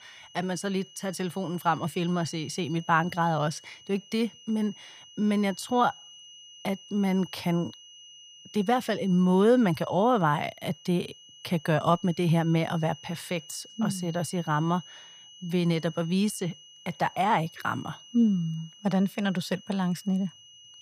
at man så lige tager telefonen frem og filmer og se, se mit barn græder også. Det er jo ikke det, men, men jeg tror, at man kan... Det er i hvert fald en måde, man kan overveje, at det kan gøre op med det her med at være perfekt mm. og sætte os i rammer ved netop at vise, at der er ikke rammer. Mm. Hvordan finder du selv balancen i det?